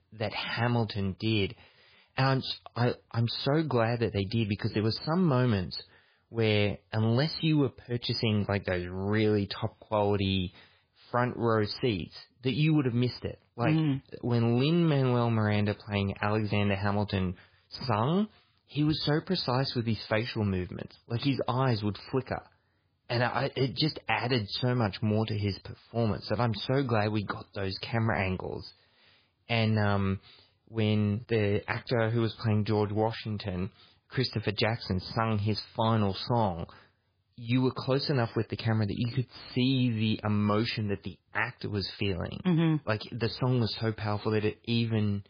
that Hamilton did. And I'm so, I, I'm so glad that they did because there were some moments where, unless you were purchasing like those really top quality. Front row seats that you would have missed it. Like mm-hmm. when Lynn Manuel Miranda playing Alexander Hamilton sung, he was so precise with his facial movements, like his eyes would flicker. And I, it just added so much more to his performance that I'm so glad we got those camera angles. And um, when the actor who was playing George Washington, Christopher Jackson, sung his final song, you were close enough with the camera that you could see the emotion that the actor was feeling. Mm-hmm. Like the song was so powerful that it even